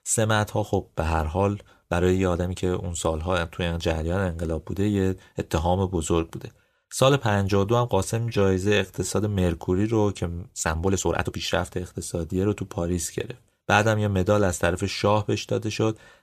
سمتها خب به هر حال برای یه آدمی که اون سالها توی جریان انقلاب بوده یه اتهام بزرگ بوده سال 52 هم قاسم جایزه اقتصاد مرکوری رو که سمبل سرعت و پیشرفت اقتصادیه رو تو پاریس گرفت بعدم یه مدال از طرف شاه بهش داده شد